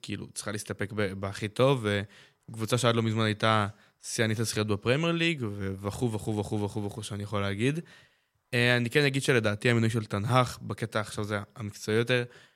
כאילו, צריכה להסתפק בהכי טוב, קבוצה שעד לא מזמן הייתה סיאנית הזכירות בפרמייר ליג, וכו וכו וכו וכו וכו שאני יכול להגיד. אני כן אגיד שלדעתי המינוי של תנ״ך, בקטע עכשיו זה המקצועי יותר,